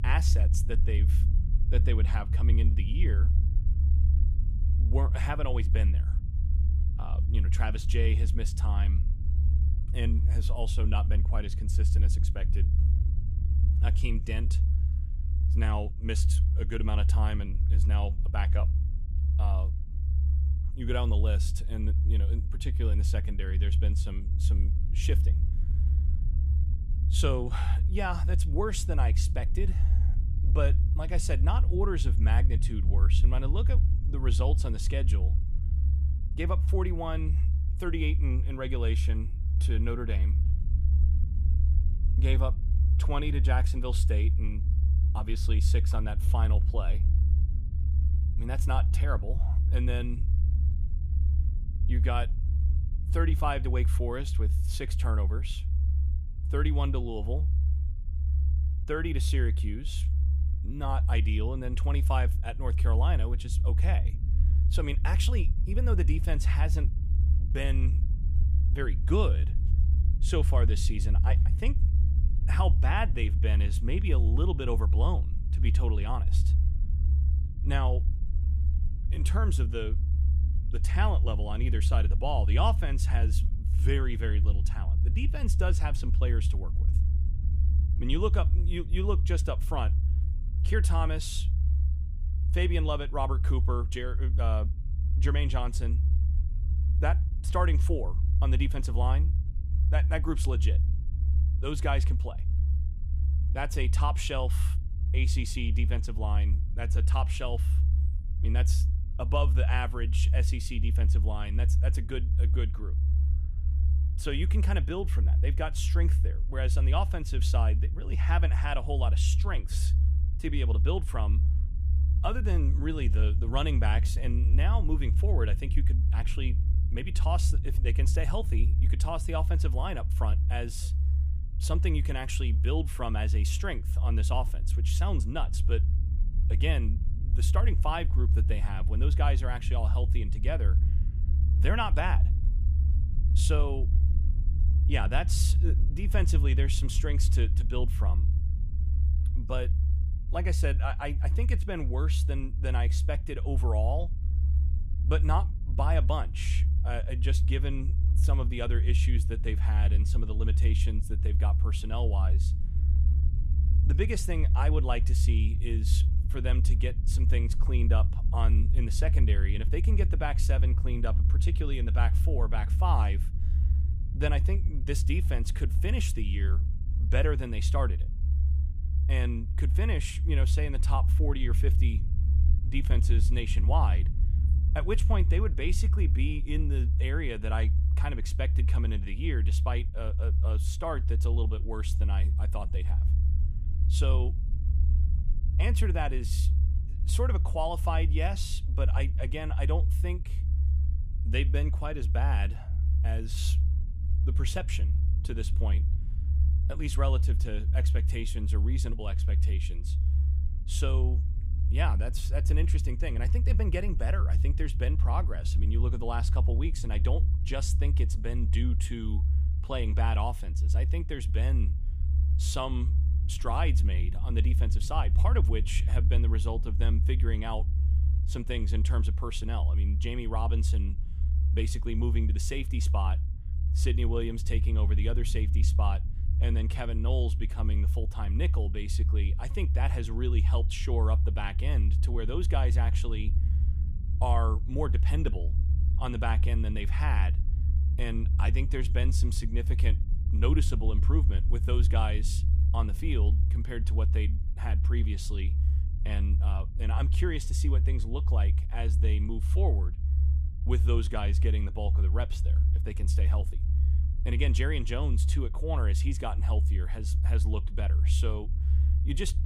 assets that they've that they would have coming into the year. weren't haven't always been there. Uh, you know, Travis Jay has missed time and has also not been quite as consistent as expected. Akeem Dent has now missed a good amount of time and is now a backup. Uh, you go down the list, and you know, in particularly in the secondary, there's been some some shifting. So, yeah, that's worse than I expected. But like I said, not orders of magnitude worse. And when I look at the results on the schedule, gave up 41, 38 in, in regulation to Notre Dame. Gave up 20 to Jacksonville State, and obviously six on that final play. I mean, that's not terrible. And then you've got thirty-five to Wake Forest with six turnovers, thirty-one to Louisville, thirty to Syracuse, not ideal, and then twenty-five at North Carolina, which is okay. So, I mean, actually, even though the defense hasn't been very good so far this season, I I think how bad they've been is maybe a little bit overblown, to be totally honest. Now, in terms of the the talent level on either side of the ball, the offense has very, very little talent. The defense does have some players to work with. I mean, you look up, you you look just up front, Keir Thomas, Fabian Lovett, Robert Cooper, Jer- uh, Jermaine Johnson, that starting four on the defensive line, that, that group's legit. Those guys can play. That's a top shelf ACC defensive line. That's a top shelf. I mean, that's. Above the average SEC defensive line. That's that's a good a good group. So you can kind of build from that. They've got strength there. Whereas on the offensive side, they really haven't had a whole lot of strengths to be able to build from, other than really the the running backs. And now moving forward, I think you could actually maybe toss if they can stay healthy, you could toss the offensive line up front as something you can actually build from as a strength on this offense, which sounds nuts, but. Again, the starting five group that they have, when those guys are actually all healthy and together, they're not bad. So, yeah, that's uh, defensively. There's some strengths to to build from. But, like I said, I, I think it's been worse than than I expected overall, but not by a bunch. Uh, just given some of the other issues that they've had and some of the limitations that they've got personnel wise. The biggest thing I would like to see is for them to get some things cleaned up on in the secondary. And if they can get the back seven cleaned up, particularly in the back four, back five, then I think this defense could finish the year better than they started it. And could finish, you know, say in the top forty or fifty defenses nationwide, at which point they would basically be in the area that I kind of expected coming into the year, despite a, a, a start that's a little bit worse than I, I thought they'd have. So answer to that is sort of a qualified yes, but I again I don't think they've been quite as bad as the perception to this point at least relative to expectations or reasonable expectations. So yeah, that's that's an interesting thing and I think they've been getting better. I think there's been progress. I mean, you look at the last couple of weeks and I don't just think it's been due to playing bad offenses. I think there's been some Strides made on the defensive side, part of which have been the result of them figuring out some things in terms of personnel. I mean, Jamie Robinson basically moving to the safety spot, Sidney Williams taking over the other safety spot, and then Kevin Knowles becoming the full time nickel, basically. I think that has really helped shore up the back end to where those guys actually are more dependable on the back end than they've had. And I think there's been some significant, noticeable improvement with those guys. On the field, compared to what they'd had previously and uh and I'm curious to see what things look like as they move forward with those guys getting the bulk of the reps there if they can stay healthy and again, Jerry and Jones, two at corner as he's gotten healthier has has looked better, so you just